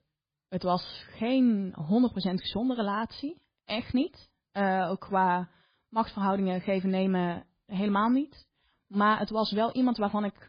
uh, het was geen 100% gezonde relatie, echt niet. Uh, ook qua machtsverhoudingen geven nemen helemaal niet. Maar het was wel iemand waarvan ik